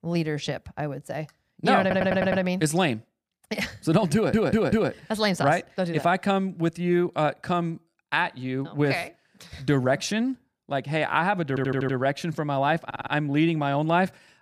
leadership, I would say you no, know what I mean It's lame. so don't do it that's stuff. right don't do if that. I come with you uh, come at you oh, with okay. direction. Like, hey, I have a direction for my life. I'm leading my own life.